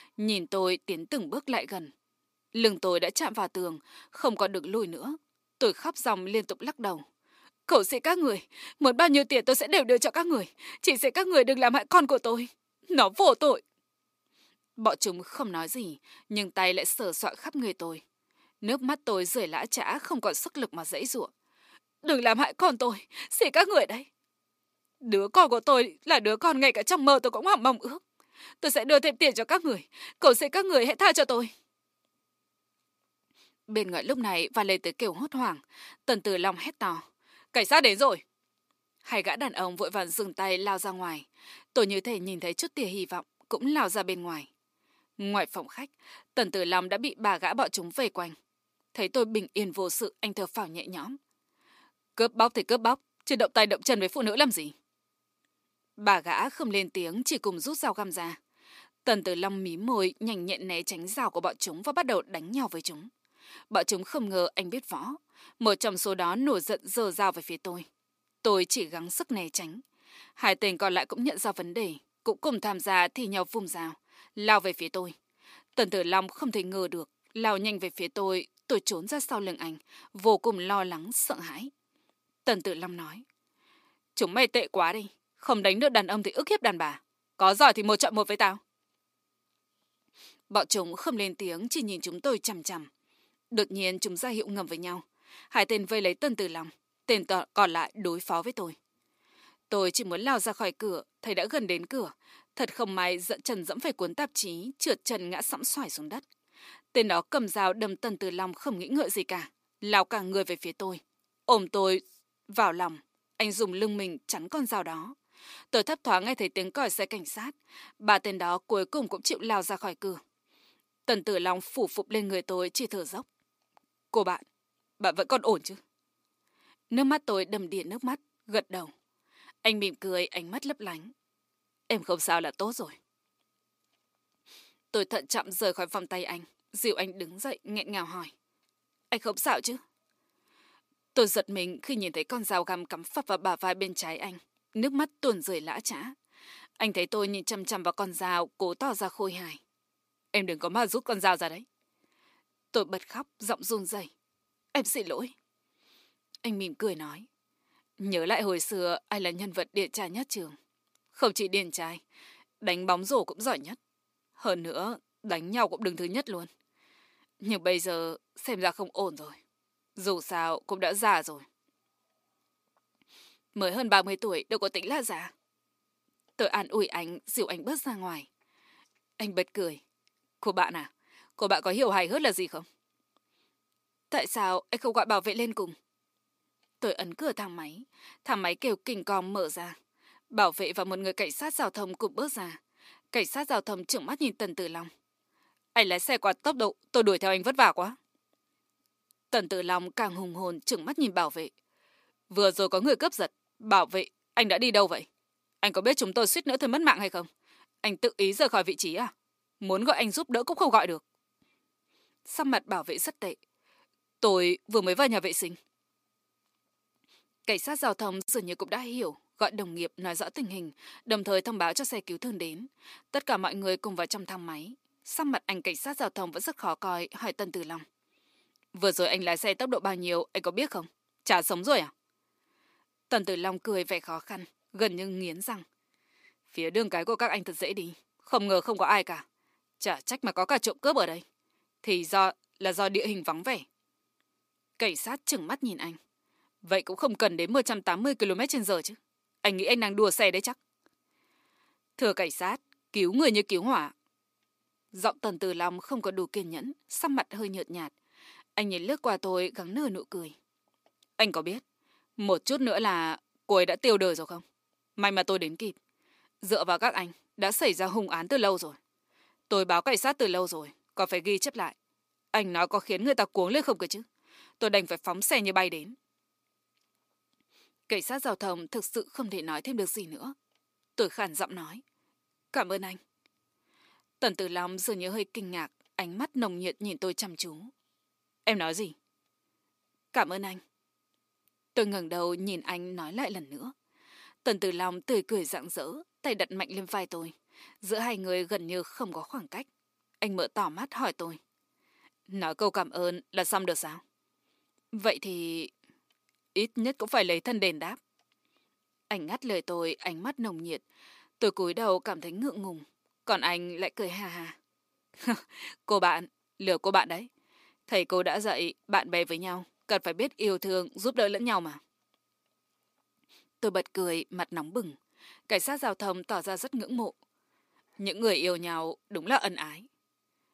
nhìn tôi tiến từng bước lại gần. Lưng tôi đã chạm vào tường, không còn được lùi nữa. Tôi khóc dòng liên tục lắc đầu. Khẩu sĩ các người, muốn bao nhiêu tiền tôi sẽ đều đưa cho các người. Chỉ xin các người đừng làm hại con của tôi. Nó vô tội. Bọn chúng không nói gì, nhưng tay lại sờ soạn khắp người tôi. Nước mắt tôi rưỡi lã chả không còn sức lực mà dãy ruộng. Đừng làm hại con tôi, xin các người đấy. Đứa con của tôi là đứa con ngay cả trong mơ tôi cũng hỏng mong ước. Tôi sẽ đưa thêm tiền cho các người, cầu xin các người hãy tha cho tôi. Bên ngoài lúc này và lấy tới kiểu hốt hoảng, tần từ lòng hét to. Cảnh sát đến rồi. Hai gã đàn ông vội vàng dừng tay lao ra ngoài. Tôi như thể nhìn thấy chút tia hy vọng cũng lao ra bên ngoài. Ngoài phòng khách, Tần Tử Long đã bị bà gã bọn chúng vây quanh. Thấy tôi bình yên vô sự, anh thở phào nhẹ nhõm. Cướp bóc thì cướp bóc, chưa động tay động chân với phụ nữ làm gì. Bà gã không lên tiếng, chỉ cùng rút dao găm ra. Tần Tử Long mí môi, nhanh nhẹn né tránh dao của bọn chúng và bắt đầu đánh nhau với chúng. Bọn chúng không ngờ anh biết võ. Một trong số đó nổ giận dờ dao về phía tôi. Tôi chỉ gắng sức né tránh. Hai tên còn lại cũng nhận ra vấn đề, cũng cùng tham gia thì nhau vùng dao. Lao về phía tôi, tần tử long không thể ngờ được, lao nhanh về phía tôi, tôi trốn ra sau lưng anh, vô cùng lo lắng sợ hãi. tần tử long nói, chúng mày tệ quá đi, không đánh được đàn ông thì ức hiếp đàn bà, có giỏi thì một trận một với tao. bọn chúng không lên tiếng chỉ nhìn chúng tôi chằm chằm đột nhiên chúng ra hiệu ngầm với nhau, hai tên vây lấy tần tử long, tên còn lại đối phó với tôi, tôi chỉ muốn lao ra khỏi cửa thầy đã gần đến cửa thật không may giận trần dẫm phải cuốn tạp chí trượt trần ngã sẫm xoài xuống đất tên đó cầm dao đâm tần Tử Long không nghĩ ngợi gì cả lao cả người về phía tôi ôm tôi vào lòng anh dùng lưng mình chắn con dao đó tôi thấp thoáng nghe thấy tiếng còi xe cảnh sát bà tên đó cuối cùng cũng chịu lao ra khỏi cửa tần tử Long phủ phục lên người tôi chỉ thở dốc cô bạn bạn vẫn còn ổn chứ nước mắt tôi đầm điện nước mắt gật đầu anh mỉm cười ánh mắt lấp lánh Em không sao là tốt rồi Tôi thận chậm rời khỏi vòng tay anh dịu anh đứng dậy nghẹn ngào hỏi Anh không sao chứ Tôi giật mình khi nhìn thấy con dao găm cắm phập vào bà vai bên trái anh Nước mắt tuồn rời lã chã. Anh thấy tôi nhìn chăm chăm vào con dao Cố to ra khôi hài Em đừng có mà rút con dao ra đấy Tôi bật khóc giọng run rẩy. Em xin lỗi Anh mỉm cười nói Nhớ lại hồi xưa, anh là nhân vật điện trai nhất trường. Không chỉ điện trai, đánh bóng rổ cũng giỏi nhất. Hơn nữa, đánh nhau cũng đứng thứ nhất luôn. Nhưng bây giờ, xem ra không ổn rồi. Dù sao, cũng đã già rồi. Mới hơn 30 tuổi, đâu có tính là già. Tôi an ủi anh, dịu anh bớt ra ngoài. Anh bật cười. Cô bạn à, cô bạn có hiểu hài hước là gì không? Tại sao anh không gọi bảo vệ lên cùng? Tôi ấn cửa thang máy Thang máy kêu kinh con mở ra Bảo vệ và một người cảnh sát giao thông cùng bước ra Cảnh sát giao thông trưởng mắt nhìn Tần Tử Long Anh lái xe quá tốc độ Tôi đuổi theo anh vất vả quá Tần Tử Long càng hùng hồn trưởng mắt nhìn bảo vệ Vừa rồi có người cướp giật Bảo vệ anh đã đi đâu vậy Anh có biết chúng tôi suýt nữa thôi mất mạng hay không Anh tự ý rời khỏi vị trí à Muốn gọi anh giúp đỡ cũng không gọi được Xong mặt bảo vệ rất tệ Tôi vừa mới vào nhà vệ sinh Cảnh sát giao thông dường như cũng đã hiểu Gọi đồng nghiệp nói rõ tình hình Đồng thời thông báo cho xe cứu thương đến Tất cả mọi người cùng vào trong thang máy Xong mặt anh cảnh sát giao thông vẫn rất khó coi Hỏi Tần Tử Long Vừa rồi anh lái xe tốc độ bao nhiêu anh có biết không Chả sống rồi à Tần Tử Long cười vẻ khó khăn Gần như nghiến rằng Phía đường cái của các anh thật dễ đi Không ngờ không có ai cả Chả trách mà có cả trộm cướp ở đây Thì do là do địa hình vắng vẻ Cảnh sát chừng mắt nhìn anh Vậy cũng không cần đến 180 km trên giờ chứ Anh nghĩ anh đang đùa xe đấy chắc Thưa cảnh sát Cứu người như cứu hỏa Giọng tần từ lòng không có đủ kiên nhẫn Sắc mặt hơi nhợt nhạt Anh nhìn lướt qua tôi gắng nở nụ cười Anh có biết Một chút nữa là cô ấy đã tiêu đời rồi không May mà tôi đến kịp Dựa vào các anh đã xảy ra hung án từ lâu rồi Tôi báo cảnh sát từ lâu rồi Còn phải ghi chép lại Anh nói có khiến người ta cuống lên không cơ chứ Tôi đành phải phóng xe như bay đến cảnh sát giao thông thực sự không thể nói thêm được gì nữa tôi khản giọng nói cảm ơn anh tần tử long giờ nhớ hơi kinh ngạc ánh mắt nồng nhiệt nhìn tôi chăm chú em nói gì cảm ơn anh tôi ngẩng đầu nhìn anh nói lại lần nữa tần tử long tươi cười rạng rỡ tay đặt mạnh lên vai tôi giữa hai người gần như không có khoảng cách anh mở tỏ mắt hỏi tôi nói câu cảm ơn là xong được sao vậy thì Ít nhất cũng phải lấy thân đền đáp Anh ngắt lời tôi Ánh mắt nồng nhiệt Tôi cúi đầu cảm thấy ngượng ngùng Còn anh lại cười hà hà Cô bạn, lừa cô bạn đấy Thầy cô đã dạy bạn bè với nhau Cần phải biết yêu thương giúp đỡ lẫn nhau mà Tôi bật cười mặt nóng bừng Cảnh sát giao thông tỏ ra rất ngưỡng mộ Những người yêu nhau đúng là ân ái